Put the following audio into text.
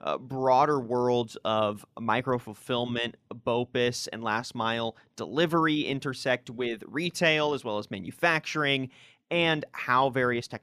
broader worlds of micro fulfillment, BOPIS, and last mile delivery intersect with retail as well as manufacturing, and how various